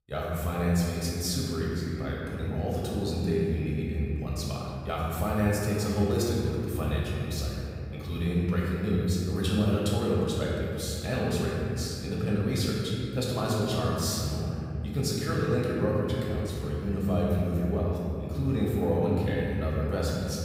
Yahoo Finance makes it super easy by putting all the tools and data you need in one spot. Yahoo Finance takes a holistic look at the financial news cycle, including breaking news, original editorial perspectives, analyst ratings, independent research, customizable charts, and more. You can securely link your brokerage accounts for a unified view of your wealth, including 401k and other investments.